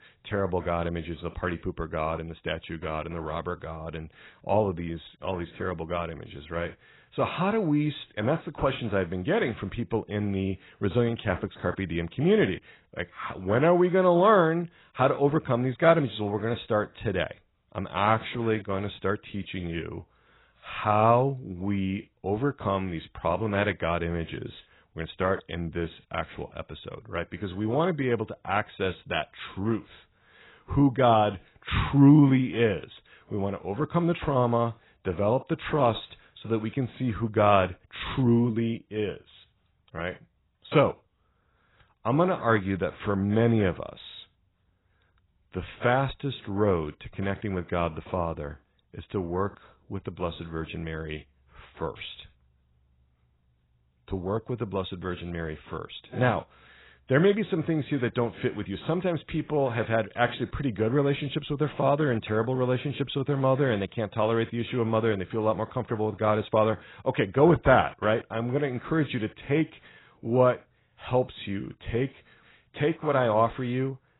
terrible God images—the party pooper God, and the statue God, and the robber God—and all of these, all these terrible God images, right? So, how do we? And that's the questions I've been getting from people in the Resilient Catholics Carpe Diem community. Like, when are we going to learn how to overcome these God images? Well, we're going to start today. I'm actually going to start teaching you how we overcome these problematic God images. We're going to start in this actual episode, right? Because we want to be able to access that truth, who God truly is. We want to overcome the trauma, develop the trust, so that we can see who God truly is, right? So I'm going to argue that for many of us, the fastest road to connecting with God the Father is to work with the Blessed Virgin Mary first to work with the blessed virgin mary first. Now, there may be some things here that don't fit with you. Sometimes people have had actually pretty good relationships with their father and terrible relationships with their mother and they can't tolerate the issue of mother and they feel a lot more comfortable with God as father. Okay, go with that, right? I'm going to encourage you to take what helps you. Take take what I offer you